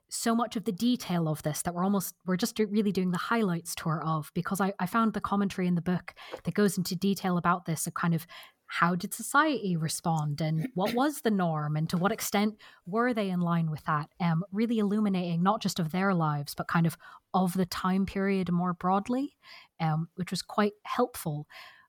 so much of the detail of this that we're almost we're just really doing the highlights tour of because i, I found the commentary in the book that goes into detail about this a kind of how did society respond and what was the norm and to what extent were they in line with that um, really illuminating not just of their lives but kind of of the time period more broadly um, which was quite helpful